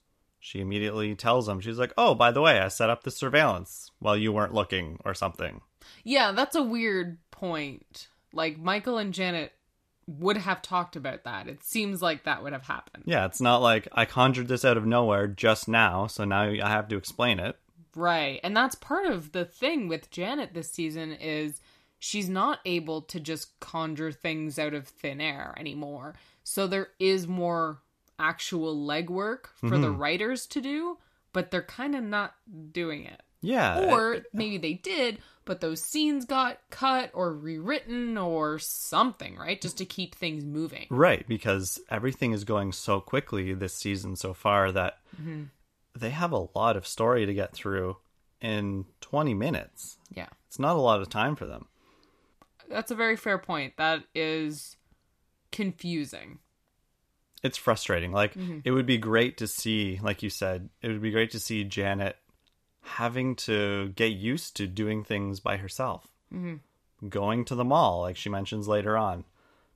she immediately tells him. She's like, "Oh, by the way, I set up the surveillance while you weren't looking or something." Yeah, that's a weird point. Like Michael and Janet would have talked about that. It seems like that would have happened. Yeah, it's not like I conjured this out of nowhere just now, so now I have to explain it. Right. And that's part of the thing with Janet this season is she's not able to just conjure things out of thin air anymore. So, there is more actual legwork for mm-hmm. the writers to do, but they're kind of not doing it. Yeah. Or maybe they did, but those scenes got cut or rewritten or something, right? Just to keep things moving. Right. Because everything is going so quickly this season so far that mm-hmm. they have a lot of story to get through in 20 minutes. Yeah. It's not a lot of time for them. That's a very fair point. That is. Confusing. It's frustrating. Like, mm-hmm. it would be great to see, like you said, it would be great to see Janet having to get used to doing things by herself. Mm-hmm. Going to the mall, like she mentions later on,